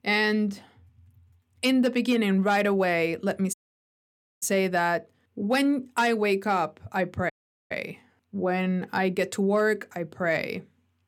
And in the beginning, right away, let me say that when I wake up, I pray. When I get to work, I pray.